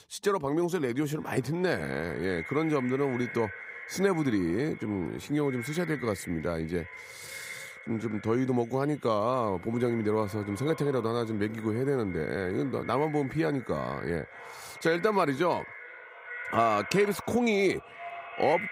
실제로 박명수레디오쇼를 많이 듣네. 예, 그런 점들은 우리 또 스네부들이 좀 신경을 좀 쓰셔야 될것 같습니다. 이제 좀 더위도 먹고 하니까 보무장님이 내려와서 좀생각탕이라도 하나 좀먹기고 해야 되는데 이건 나만 보면 피하니까. 예. 자, 일단 말이죠. 아, KBS 콩이